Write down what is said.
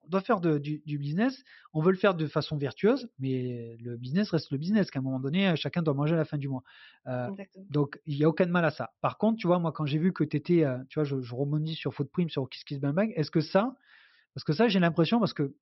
On doit faire de, du, du business, on veut le faire de façon vertueuse, mais le business reste le business, qu'à un moment donné, chacun doit manger à la fin du mois. Euh, donc, il y a aucun mal à ça. Par contre, tu vois, moi, quand j'ai vu que tu étais, tu vois, je, je remondis sur Faute Prime, sur kiss-kiss-bang-bang, Bang, est-ce que ça, parce que ça, j'ai l'impression, parce que